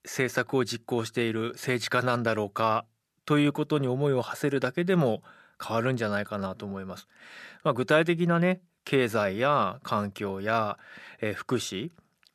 政策を実行している政治家なんだろうかということに思いをはせるだけでも変わるんじゃないかなと思います。まあ、具体的な、ね、経済やや環境や、えー、福祉